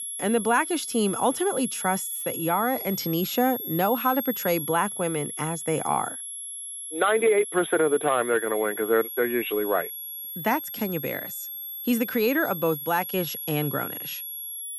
And the Blackish team ultimately trusts that Yara and Tanisha know how to portray Black women as they are. 98% of the time, they're going to win because they're, they're usually right. That's Kenya Barris. He's the creator of both Blackish and Grownish.